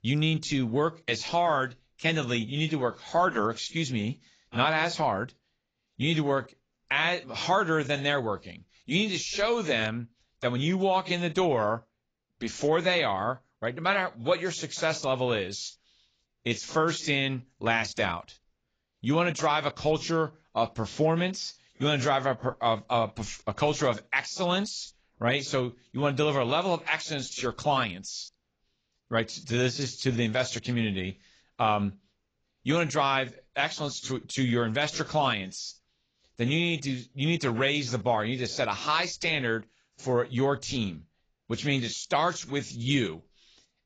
You need to work as hard, candidly. You need to work harder, excuse me, not as hard. You need to work as, harder than they're working. You need to show them that when you walk in the door, before they are, right no matter what your success level is, it's first in, last out. You want to drive a culture of performance. you want to drive a, a, a, a culture of excellence, right? So you want to deliver a level of excellence to your clients. right so this is to the investor community. Um, you want to drive excellence to, to your investor clients, then you need to you need to raise the bar. you need to set a high standard for your team. Which means it starts with you,